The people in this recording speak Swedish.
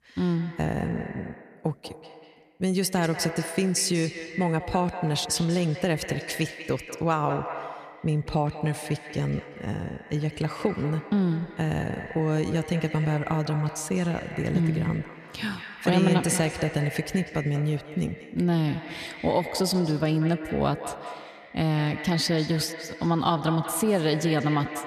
Mm. Um, och, men just det här också att det finns ju många partners som längtar efter kvittot. Wow, min partner fick en uh, ejakulation. Mm. Uh, och jag tänker att man behöver adramatisera det mm. lite grann. Ja. För det är inte säkert att den är förknippad med njutning. Nej, och också som du var inne på, att eh, kanske just om man avdramatiserar det genom att